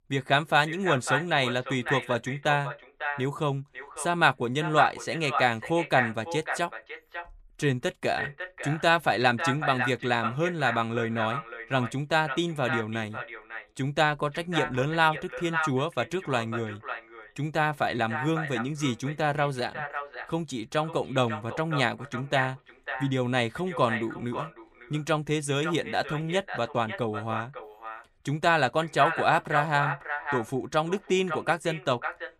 Việc khám phá những nguồn sống này là tùy thuộc vào chúng ta. Nếu không, sa mạc của nhân loại sẽ ngày càng khô cằn và chết chóc. Trên tất cả chúng ta phải làm chứng bằng việc làm hơn là bằng lời nói rằng chúng ta tin vào điều này chúng ta có trách nhiệm lớn lao trước thiên chúa và trước loài người chúng ta phải làm gương về những gì chúng ta rao giảng không chỉ trong cộng đồng và trong nhà của chúng ta vì điều này không còn đủ nữa nhưng trong thế giới hiện đã thống nhất và toàn cầu hóa chúng ta là con cháu của abraham tổ phụ trong đức tin của các dân tộc